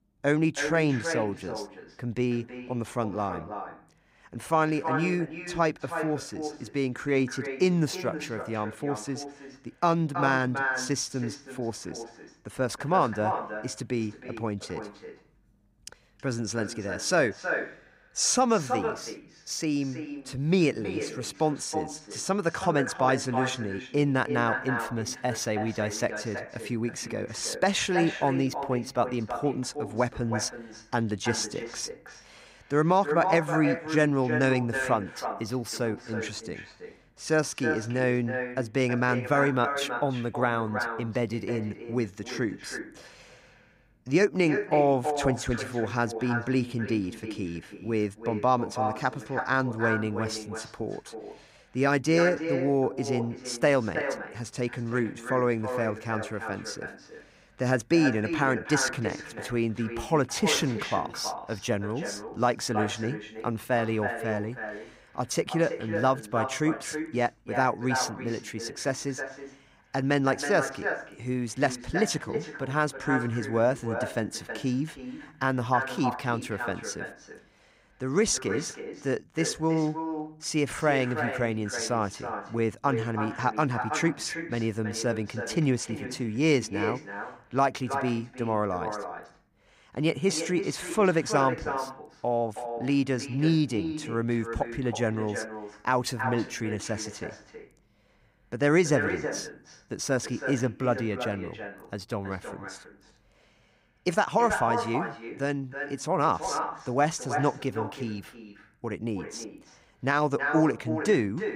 Only trained soldiers can be on the front line. And finally, a new type of forces is being created in the structure of the armed forces, the unmanned systems forces. The first commander is to be appointed. President Zelensky there. So, some of these seem, to me at least, responses to some of the comments by Zeluzhny in that now infamous essay we dissected a few weeks ago, especially on these points about the importance of weapons and logistics. The remark about every general knowing the front is also interesting. Sersky is known as being a man very much on the ground, embedded in with the troops. The opening of 2024 has been bleak indeed for Kiev, with bombardments on the capital and waning Western support. The idea the war is in stalemate has taken root following the failed counter-offensive. There has been an apparent disconnect between the politician class of generals, like Zeluzhny, unfairly or fairly, articulate and loved by troops, yet without recent military successes, and men like Sersky, who's less political, but has proven his worth in the defence of Kiev and the Kharkiv counteroffensive. The risk is that this will see a fraying of Ukrainian society, with unhappy, unhappy troops, many of them serving continuously for two years now, likely to be demoralised and yet history is full of examples of leaders needing to remove popular generals out of military necessity but there is evidence that sersky is a bloodier general as don referenced if that horrifies you then it's on us the west has not given kiev what it needs now that all it can do